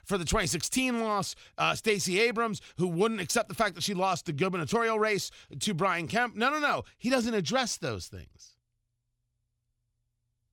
for the 2016 loss, uh, Stacey Abrams, who wouldn't accept the fact that she lost the gubernatorial race to Brian Kemp. No, no, no. He doesn't address those things.